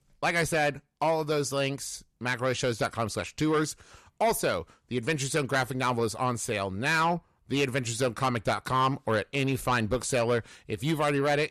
Like I said, all of those links: Macroyshows.com slash tours also the adventure zone graphic novel is on sale now the adventurezonecomic.com or at any fine bookseller if you've already read it